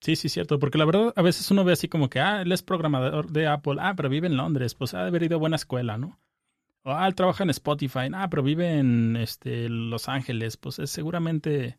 Sí, sí, cierto, porque la verdad a veces uno ve así como que, ah, él es programador de Apple, ah, pero vive en Londres, pues ha de haber ido a buena escuela, ¿no? O ah, él trabaja en Spotify, ah, pero vive en este Los Ángeles, pues es, seguramente